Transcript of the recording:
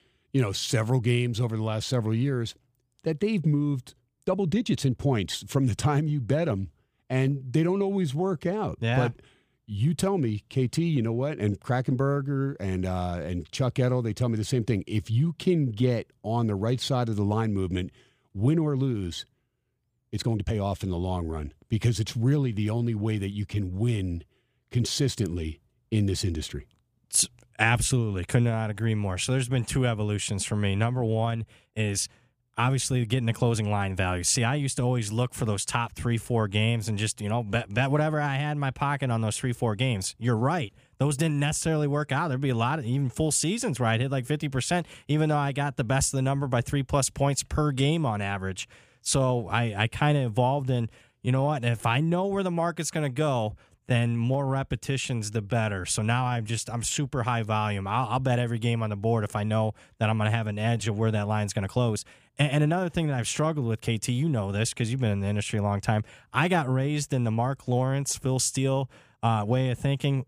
you know several games over the last several years that they've moved double digits in points from the time you bet them, and they don't always work out. Yeah. But you tell me, KT, you know what, and Krakenberger and uh, and Chuck Ettle, they tell me the same thing: if you can get on the right side of the line movement, win or lose. It's going to pay off in the long run because it's really the only way that you can win consistently in this industry. Absolutely, couldn't agree more. So there's been two evolutions for me. Number one is obviously getting the closing line value. See, I used to always look for those top three, four games and just you know bet, bet whatever I had in my pocket on those three, four games. You're right; those didn't necessarily work out. There'd be a lot of even full seasons where I hit like fifty percent, even though I got the best of the number by three plus points per game on average so i, I kind of evolved in you know what if i know where the market's going to go then more repetitions the better so now i'm just i'm super high volume i'll, I'll bet every game on the board if i know that i'm going to have an edge of where that line's going to close and, and another thing that i've struggled with kt you know this because you've been in the industry a long time i got raised in the mark lawrence phil steele uh, way of thinking